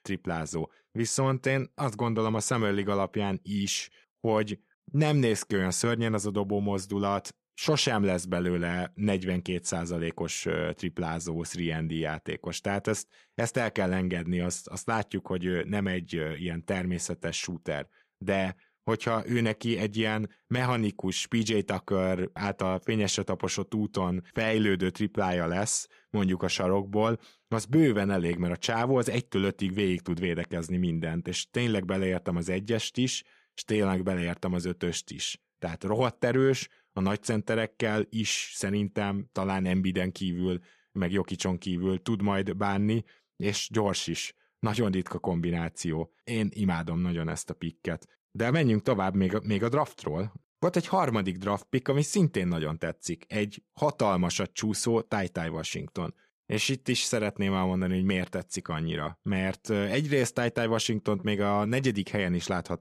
triplázó. Viszont én azt gondolom a Summer League alapján is, hogy nem néz ki olyan szörnyen az a dobó mozdulat, sosem lesz belőle 42%-os triplázó 3 játékos. Tehát ezt, ezt, el kell engedni, azt, azt látjuk, hogy ő nem egy ilyen természetes shooter, de hogyha ő neki egy ilyen mechanikus PJ Tucker által fényesre taposott úton fejlődő triplája lesz, mondjuk a sarokból, az bőven elég, mert a csávó az 1-től 5-ig végig tud védekezni mindent, és tényleg beleértem az egyest is, és tényleg beleértem az ötöst is tehát rohadt erős, a nagy centerekkel is szerintem talán embiden kívül, meg Jokicson kívül tud majd bánni, és gyors is. Nagyon ritka kombináció. Én imádom nagyon ezt a pikket. De menjünk tovább még a, még a draftról. Volt egy harmadik draft pick, ami szintén nagyon tetszik. Egy hatalmasat csúszó taitai Washington. És itt is szeretném elmondani, hogy miért tetszik annyira. Mert egyrészt taitai washington még a negyedik helyen is